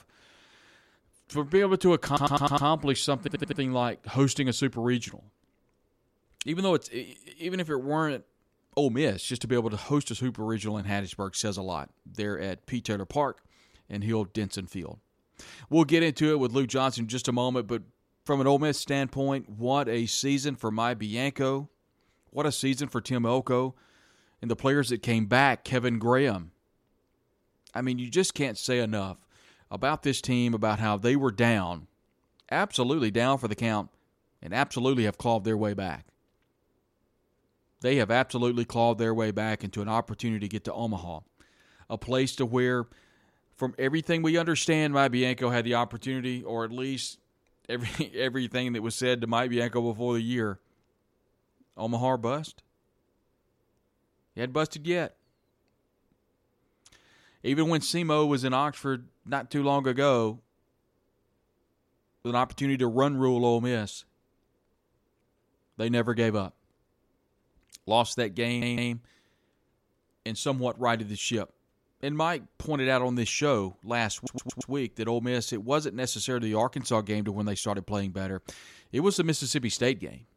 for being able to accomplish something like hosting a Super Regional. Even though it's, even if it weren't oh Miss, just to be able to host a Super Regional in Hattiesburg says a lot there at Pete Taylor Park and Hill Denson Field. We'll get into it with Luke Johnson in just a moment, but. From an Ole Miss standpoint, what a season for My Bianco. What a season for Tim Oko and the players that came back, Kevin Graham. I mean, you just can't say enough about this team, about how they were down, absolutely down for the count, and absolutely have clawed their way back. They have absolutely clawed their way back into an opportunity to get to Omaha, a place to where, from everything we understand, My Bianco had the opportunity, or at least. Every everything that was said to be echo before the year. Omaha bust. He had busted yet. Even when Simo was in Oxford not too long ago, with an opportunity to run rule Ole Miss, they never gave up. Lost that game, and somewhat righted the ship. And Mike pointed out on this show last week that Ole Miss, it wasn't necessarily the Arkansas game to when they started playing better. It was the Mississippi State game